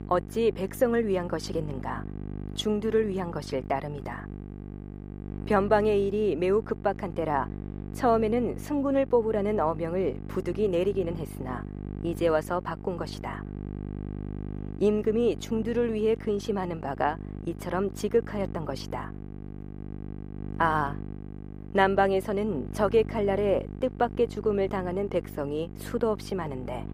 어찌 백성을 위한 것이겠는가, 중도를 위한 것일 따름이다. 변방의 일이 매우 급박한 때라. 처음에는 승군을 뽑으라는 어명을 부득이 내리기는 했으나 이제와서 바꾼 것이다. 임금이 중두를 위해 근심하는 바가 이처럼 지극하였던 것이다. 아, 남방에서는 적의 칼날에 뜻밖에 죽음을 당하는 백성이 수도 없이 많은데